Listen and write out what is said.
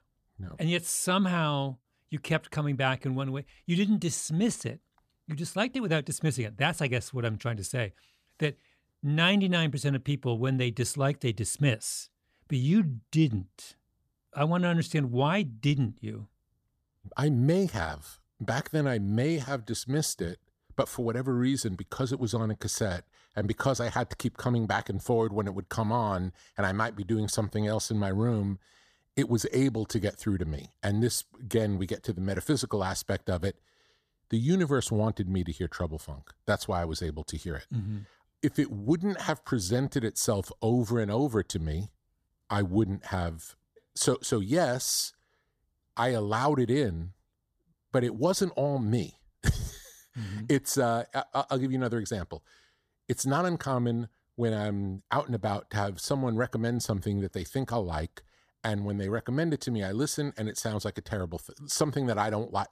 and yet somehow you kept coming back in one way you didn't dismiss it you disliked it without dismissing it that's i guess what i'm trying to say that 99% of people, when they dislike, they dismiss, but you didn't. I want to understand why didn't you? I may have. Back then, I may have dismissed it, but for whatever reason, because it was on a cassette and because I had to keep coming back and forward when it would come on, and I might be doing something else in my room, it was able to get through to me. And this, again, we get to the metaphysical aspect of it. The universe wanted me to hear trouble funk, that's why I was able to hear it. Mm-hmm if it wouldn't have presented itself over and over to me i wouldn't have so so yes i allowed it in but it wasn't all me mm-hmm. it's uh i'll give you another example it's not uncommon when i'm out and about to have someone recommend something that they think i'll like and when they recommend it to me i listen and it sounds like a terrible th- something that i don't like